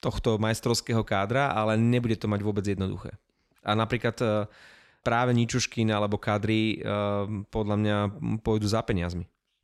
tohto majstrovského kádra, ale nebude to mať vôbec jednoduché. A napríklad práve Ničuškin alebo kadry podľa mňa pôjdu za peniazmi.